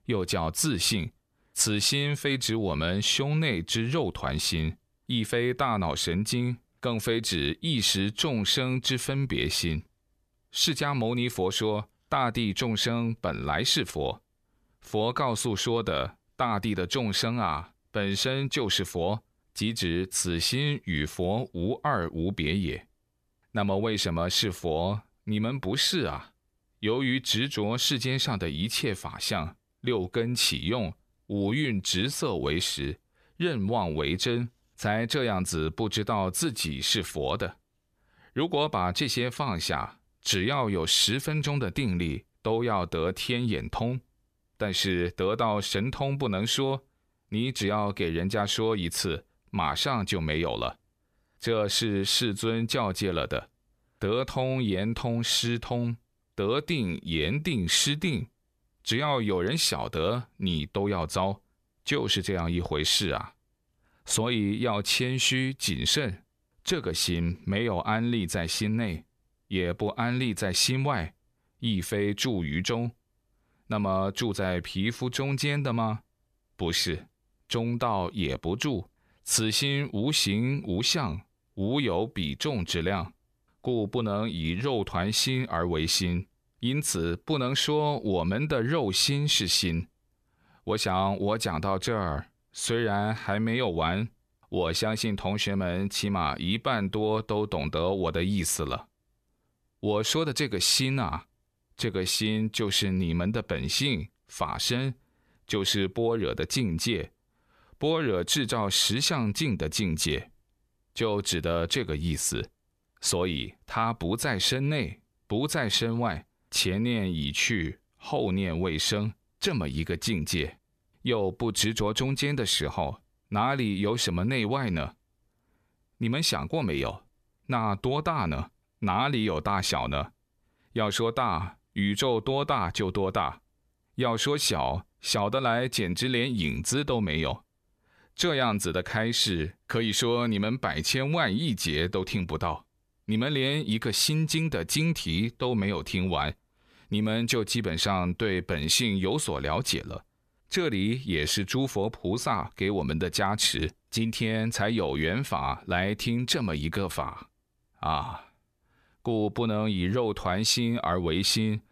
又叫自信。此心非指我们胸内之肉团心，亦非大脑神经。更非指一时众生之分别心。释迦牟尼佛说：大地众生本来是佛。佛告诉说的大地的众生啊，本身就是佛，即指此心与佛无二无别也。那么为什么是佛？你们不是啊？由于执着世间上的一切法相，六根起用，五蕴执色为实，任妄为真。才这样子不知道自己是佛的。如果把这些放下，只要有十分钟的定力，都要得天眼通。但是得到神通不能说，你只要给人家说一次，马上就没有了。这是世尊教戒了的：得通言通失通，得定言定失定。只要有人晓得你都要遭，就是这样一回事啊。所以要谦虚谨慎，这个心没有安立在心内，也不安立在心外，亦非住于中。那么住在皮肤中间的吗？不是，中道也不住。此心无形无相，无有比重之量，故不能以肉团心而为心。因此不能说我们的肉心是心。我想我讲到这儿。虽然还没有完，我相信同学们起码一半多都懂得我的意思了。我说的这个心啊，这个心就是你们的本性法身，就是般若的境界，般若制造实相境的境界，就指的这个意思。所以它不在身内，不在身外，前念已去，后念未生，这么一个境界。又不执着中间的时候，哪里有什么内外呢？你们想过没有？那多大呢？哪里有大小呢？要说大，宇宙多大就多大；要说小，小的来简直连影子都没有。这样子的开示，可以说你们百千万亿劫都听不到，你们连一个心经的经题都没有听完，你们就基本上对本性有所了解了。这里也是诸佛菩萨给我们的加持，今天才有缘法来听这么一个法，啊，故不能以肉团心而为心